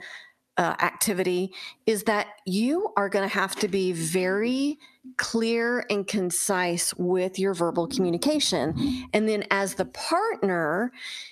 uh, activity is that you are going to have to be very clear and concise with your verbal communication, and then as the partner.